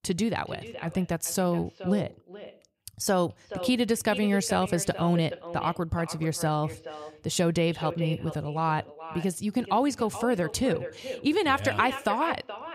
to do that with. I think that's so lit. So, the key to discovering yourself is to own it, the awkward parts of yourself. The show Dave helped me with it a lot because you can always go further too. Even yeah. after I thought